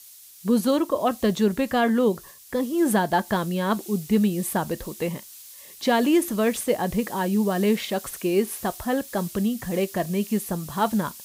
बुजुर्ग और तजुर्बेकार लोग कहीं ज्यादा कामयाब उद्यमी साबित होते हैं चालीस वर्ष से अधिक आयु वाले शख्स के सफल कंपनी खड़े करने की संभावना